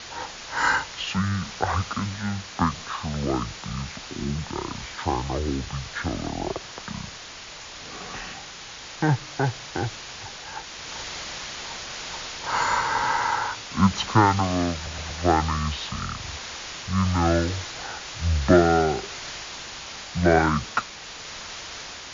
so you, I could just picture like these old guys trying to hold each other up, dude. it's kind of a funny scene, you know, but like